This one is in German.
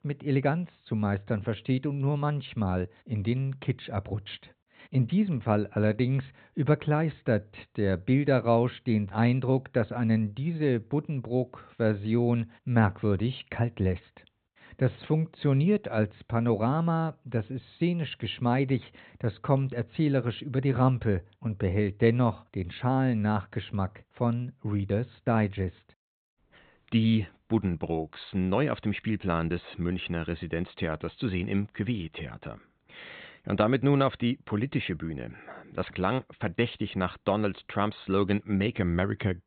mit Eleganz zu meistern versteht und nur manchmal in den Kitsch abrutscht. In diesem Fall allerdings überkleistert der Bilderrausch den Eindruck, dass einen diese Buddenbrook-Version merkwürdig kalt lässt. Das funktioniert als Panorama, das ist szenisch geschmeidig, das kommt erzählerisch über die Rampe und behält dennoch den schalen Nachgeschmack von Reader's Digest. Die Buddenbrooks, neu auf dem Spielplan des Münchner Residenztheaters zu sehen im Cuvier-Theater. Und damit nun auf die politische Bühne. Das klang verdächtig nach Donald Trumps Slogan: Make America